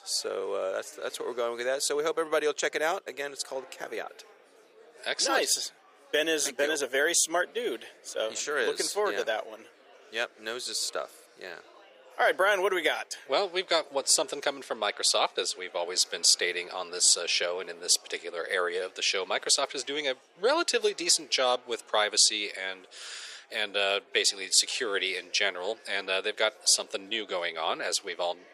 So, uh, that's, that's what we're going with that. So we hope everybody will check it out. Again, it's called Caveat. Excellent. Nice. Ben is Thank Ben you. is a very smart dude. So he sure looking is. forward yeah. to that one. Yep, knows his stuff. Yeah. All right, Brian, what do we got? Well, we've got what's something coming from Microsoft as we've always been stating on this uh, show and in this particular area of the show. Microsoft is doing a relatively decent job with privacy and and uh, basically, security in general. And uh, they've got something new going on, as we've all